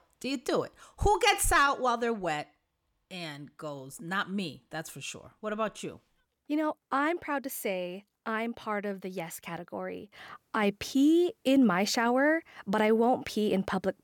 Do you do it? Who gets out while they're wet and goes? Not me, that's for sure. What about you? You know, I'm proud to say. I'm part of the yes category. I pee in my shower, but I won't pee in public